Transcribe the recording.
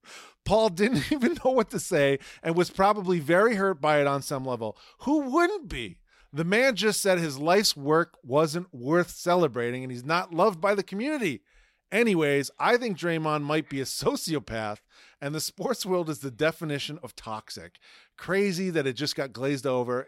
Paul didn't even know what to say and was probably very hurt by it on some level. Who wouldn't be? The man just said his life's work wasn't worth celebrating and he's not loved by the community. Anyways, I think Draymond might be a sociopath, and the sports world is the definition of toxic. Crazy that it just got glazed over